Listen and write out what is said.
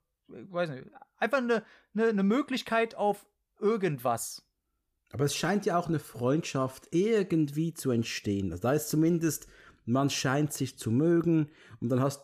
Ich weiß nicht, einfach eine, eine, eine Möglichkeit auf irgendwas. Aber es scheint ja auch eine Freundschaft irgendwie zu entstehen. Also da ist zumindest man scheint sich zu mögen und dann hast